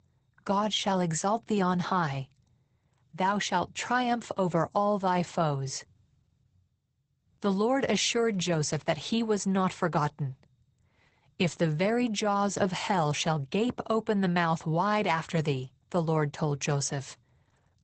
God shall exalt thee on high. Thou shalt triumph over all thy foes. The Lord assured Joseph that he was not forgotten. If the very jaws of hell shall gape open the mouth wide after thee, the Lord told Joseph,